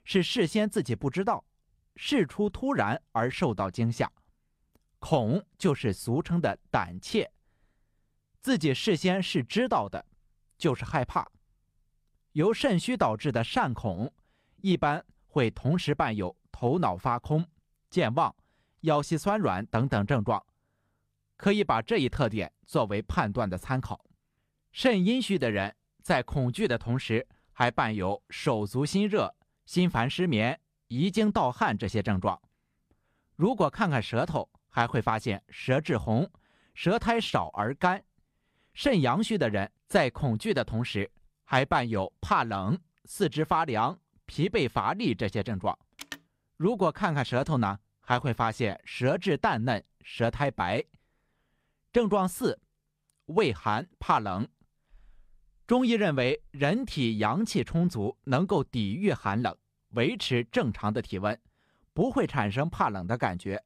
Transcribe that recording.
是事先自己不知道，事出突然而受到惊吓；恐就是俗称的胆怯，自己事先是知道的，就是害怕。由肾虚导致的善恐，一般会同时伴有。头脑发空、健忘、腰膝酸软等等症状，可以把这一特点作为判断的参考。肾阴虚的人在恐惧的同时，还伴有手足心热、心烦失眠、遗精盗汗这些症状。如果看看舌头，还会发现舌质红、舌苔少而干。肾阳虚的人在恐惧的同时，还伴有怕冷、四肢发凉、疲惫乏,乏力这些症状。如果看看舌头呢，还会发现舌质淡嫩，舌苔白。症状四，畏寒怕冷。中医认为，人体阳气充足，能够抵御寒冷，维持正常的体温，不会产生怕冷的感觉